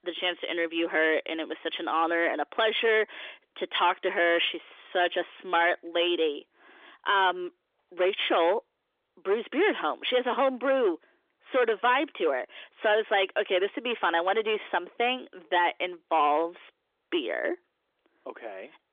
the chance to interview her, and it was such an honor and a pleasure to talk to her. She's such a smart lady um rachel brews beer at home she has a home brew sort of vibe to her so i was like okay this would be fun i want to do something that involves beer okay